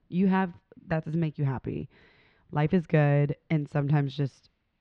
you have, that doesn't make you happy. Life is good and sometimes just,